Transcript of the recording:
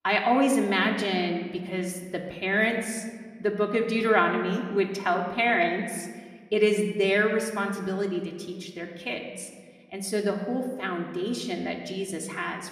I always imagine because the parents, the book of Deuteronomy would tell parents it is their responsibility to teach their kids and so the whole foundation that jesus has